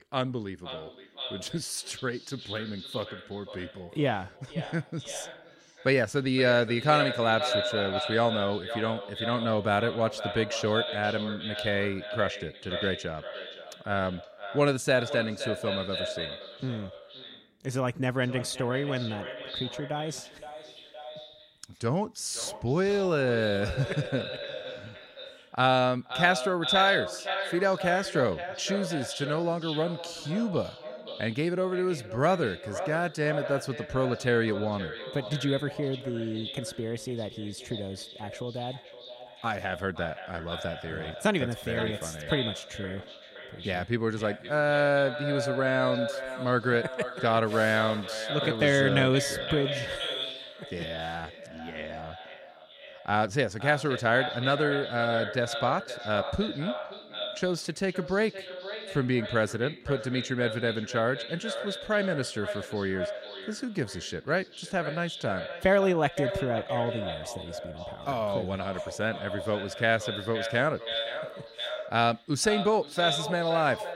unbelievable we're just straight to blaming fucking poor people yeah but yeah so the uh, the economy collapsed which uh, which we all know if you don't if you don't know about it watch the big short adam mckay crushed it did a great job um one of the saddest endings to a film i've ever seen mm. is it like never ending story when that creature dies don't spoil it Um, Castro retires. Fidel Castro chooses to no longer run Cuba and gave it over to his brother, because god damn it, that's what the proletariat wanted. But did you ever hear the conspiracy that he's Trudeau's actual dad? I have heard that. I love that theory. Yeah, it's not even that's a theory, it's funny. pretty much true. Pretty sure. Yeah, people were just like, uh he was around. Margaret got around. Look it at it was, their uh, nose yeah. bridge. yeah, yeah. Uh, so yeah, so Castro retired. Another uh, despot, uh, Putin, chose to take a break from being president, put Dmitry Medvedev in charge, and just was prime minister for four years. Because who gives a shit, right? Just have a nice time. Fairly elected throughout all the years that he's been in power. Oh, one hundred percent. Every vote was cast. Every vote was counted. Um, Usain Bolt, fastest man alive.